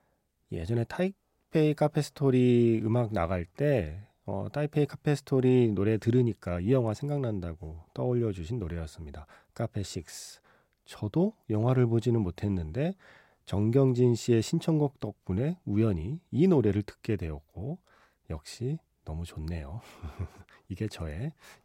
예전에 타이. 타이페이 카페스토리 음악 나갈 때 타이페이 어, 카페스토리 노래 들으니까 이 영화 생각난다고 떠올려주신 노래였습니다. 카페 식스. 저도 영화를 보지는 못했는데 정경진 씨의 신청곡 덕분에 우연히 이 노래를 듣게 되었고 역시 너무 좋네요. 이게 저의